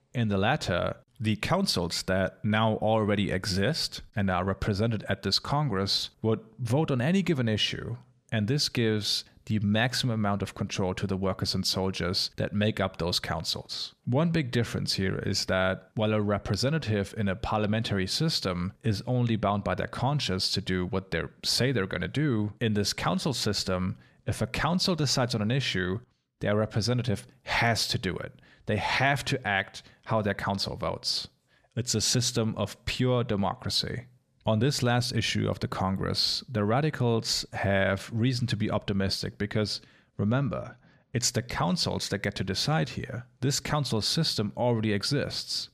In the latter, the councils that now already exist and are represented at this Congress would vote on any given issue. And this gives the maximum amount of control to the workers and soldiers that make up those councils. One big difference here is that while a representative in a parliamentary system is only bound by their conscience to do what they say they're going to do, in this council system, if a council decides on an issue, their representative has to do it. They have to act how their council votes. It's a system of pure democracy. On this last issue of the Congress, the radicals have reason to be optimistic because, remember, it's the councils that get to decide here. This council system already exists.